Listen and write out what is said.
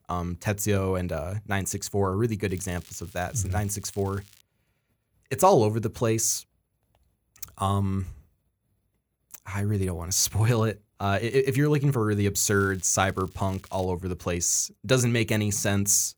um Tetsuo and uh, 964 are really good examples of that. Mm-hmm. 964 It's all over the place. Um I really don't want to spoil it. Uh if you're looking for really absurd cyberpunk all over the place, doesn't make any sense,